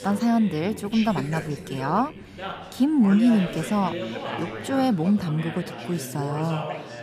사연들 조금 더 만나볼게요. 김문희 님께서 욕조에 몸 담그고 듣고 있어요.